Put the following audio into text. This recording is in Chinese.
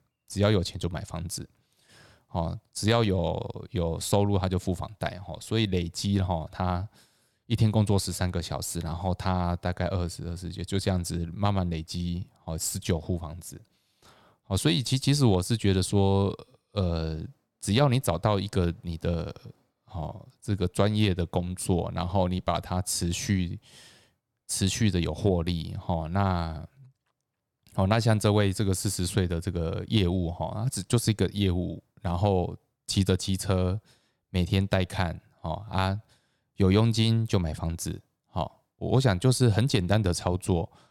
，只要有钱就买房子，好，只要有有收入他就付房贷，哈，所以累积哈他。一天工作十三个小时，然后他大概二十二十岁，就这样子慢慢累积哦，十九户房子，哦，所以其其实我是觉得说，呃，只要你找到一个你的好这个专业的工作，然后你把它持续持续的有获利，哈，那，哦，那像这位这个四十岁的这个业务，哈，只就是一个业务，然后骑着机车每天带看，哦，啊。有佣金就买房子，好，我想就是很简单的操作